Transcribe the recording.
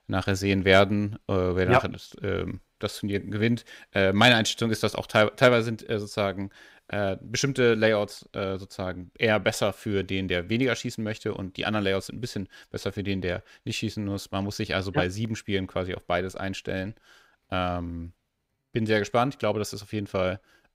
nachher sehen werden, äh, wer ja. nachher das, äh, das Turnier gewinnt. Äh, meine Einstellung ist, dass auch te- teilweise sind äh, sozusagen äh, bestimmte Layouts äh, sozusagen eher besser für den, der weniger schießen möchte und die anderen Layouts sind ein bisschen besser für den, der nicht schießen muss. Man muss sich also ja. bei sieben Spielen quasi auf beides einstellen. Ähm, bin sehr gespannt. Ich glaube, das ist auf jeden Fall